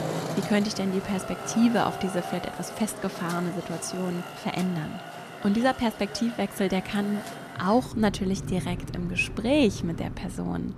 wie könnte ich denn die Perspektive auf diese vielleicht etwas festgefahrene Situation verändern. Und dieser Perspektivwechsel, der kann auch natürlich direkt im Gespräch mit der Person